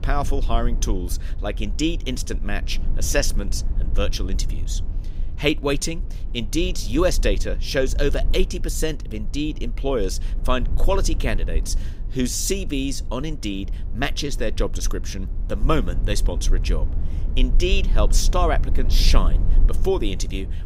powerful hiring tools like Indeed Instant Match, assessments, and virtual interviews. Hate waiting? Indeed's U.S. data shows over 80% of Indeed employers find quality candidates whose CVs on Indeed matches their job description the moment they sponsor a job. Indeed helps star applicants shine before the interview